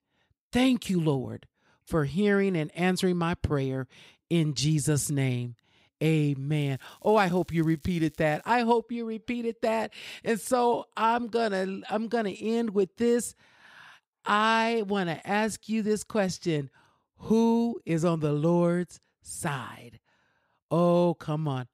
Thank you, Lord, for hearing and answering my prayer in Jesus name. Amen. Oh, I hope you repeated that. I hope you repeated that. And so, I'm going to I'm going to end with this. I want to ask you this question. Who is on the Lord's side? Oh, come on.